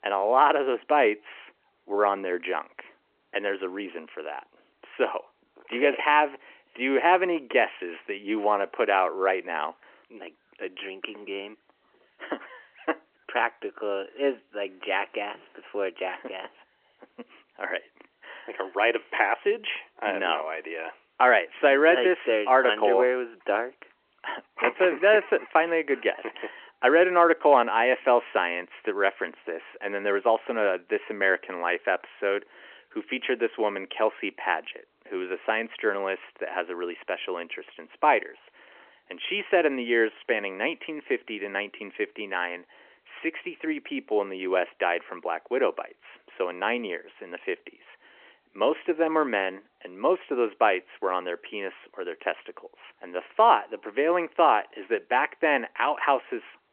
And a lot of those bites were on their junk. And there's a reason for that. So, do okay. you guys have. Do you have any guesses that you want to put out right now? Like a drinking game? Practical It's like jackass before jackass. All right. Like a rite of passage? I no. have no idea. All right. So I read like this their article. it was dark. that's, a, that's a that's finally a good guess. I read an article on IFL Science that referenced this, and then there was also an, uh, this American Life episode who featured this woman Kelsey Paget. Who is a science journalist that has a really special interest in spiders? And she said in the years spanning 1950 to 1959, 63 people in the US died from black widow bites. So, in nine years in the 50s, most of them were men, and most of those bites were on their penis or their testicles. And the thought, the prevailing thought, is that back then, outhouses